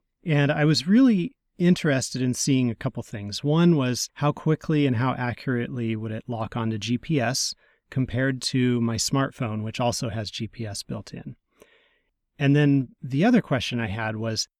and I was really interested in seeing a couple things. One was how quickly and how accurately would it lock onto GPS compared to my smartphone, which also has GPS built in. And then the other question I had was,